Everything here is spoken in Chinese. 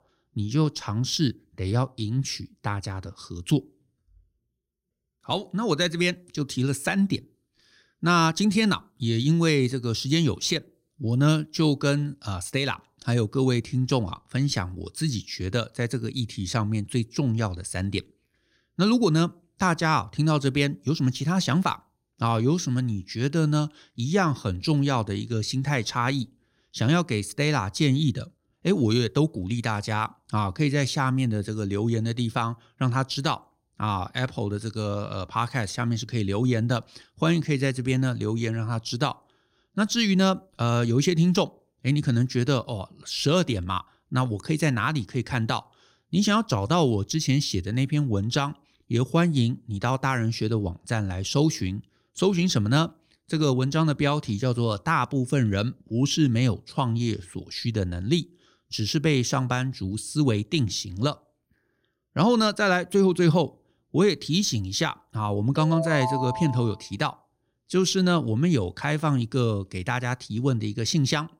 你就尝试得要赢取大家的合作。好，那我在这边就提了三点。那今天呢、啊，也因为这个时间有限，我呢就跟啊 Stella 还有各位听众啊分享我自己觉得在这个议题上面最重要的三点。那如果呢大家啊听到这边有什么其他想法啊，有什么你觉得呢一样很重要的一个心态差异，想要给 Stella 建议的，哎、欸，我也都鼓励大家啊，可以在下面的这个留言的地方让他知道。啊，Apple 的这个呃 Podcast 下面是可以留言的，欢迎可以在这边呢留言，让他知道。那至于呢，呃，有一些听众，诶，你可能觉得哦，十二点嘛，那我可以在哪里可以看到？你想要找到我之前写的那篇文章，也欢迎你到大人学的网站来搜寻。搜寻什么呢？这个文章的标题叫做《大部分人不是没有创业所需的能力，只是被上班族思维定型了》。然后呢，再来最后最后。我也提醒一下啊，我们刚刚在这个片头有提到，就是呢，我们有开放一个给大家提问的一个信箱